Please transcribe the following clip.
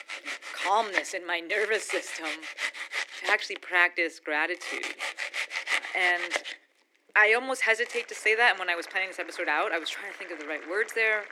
know calmness in my nervous system to actually practice gratitude uh, and. I almost hesitate to say that. And when I was planning this episode out, I was trying to think of the right words there